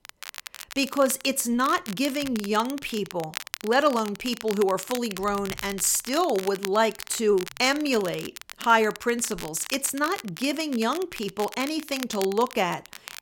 because it's not giving young people let alone people who are fully grown and still would like to emulate higher principles it's not giving young people anything to look at